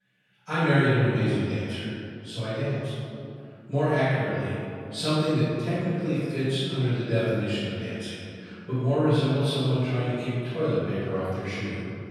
I married an amazing dancer, so I dance. More accurately, something that technically fits under the definition of dancing, but more resembles someone trying to kick toilet paper off their shoe.